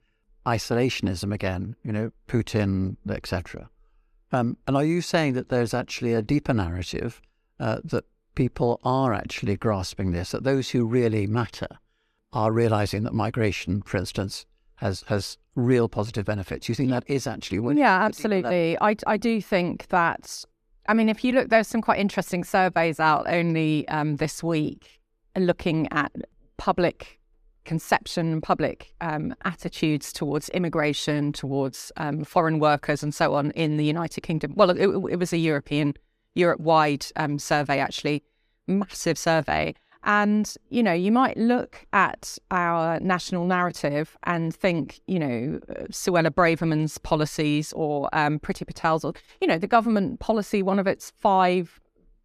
isolationism again, you know, putin, etc. Um, and are you saying that there's actually a deeper narrative, uh, that people are actually grasping this, that those who really matter are realizing that migration, for instance, has, has real positive benefits? you think yeah. that is actually what? yeah, absolutely. The I, I do think that, i mean, if you look, there's some quite interesting surveys out only um, this week looking at public, Conception, public um, attitudes towards immigration, towards um, foreign workers, and so on in the United Kingdom. Well, it, it was a European, Europe-wide um, survey, actually, massive survey. And you know, you might look at our national narrative and think, you know, Suella Braverman's policies or um, Pretty Patel's, or you know, the government policy, one of its five.